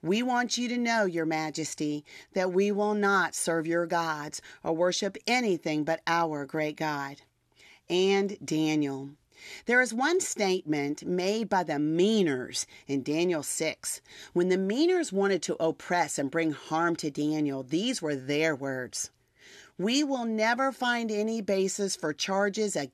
we want you to know, Your Majesty, that we will not serve your gods or worship anything but our great God. And Daniel. There is one statement made by the meaners in Daniel 6. When the meaners wanted to oppress and bring harm to Daniel, these were their words We will never find any basis for charges